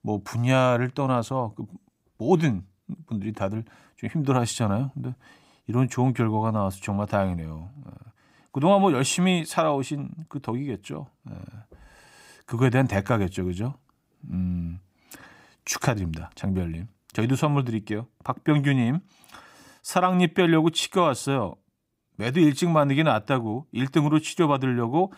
뭐 분야를 떠나서 그 모든 분들이 다들 좀 힘들어 하시잖아요. 근데 이런 좋은 결과가 나와서 정말 다행이네요. 에. 그동안 뭐 열심히 살아오신 그 덕이겠죠. 에. 그거에 대한 대가겠죠. 그죠. 음, 축하드립니다. 장별님. 저희도 선물 드릴게요. 박병규님 사랑니 빼려고 치과 왔어요. 매도 일찍 만기게 낫다고 (1등으로) 치료받으려고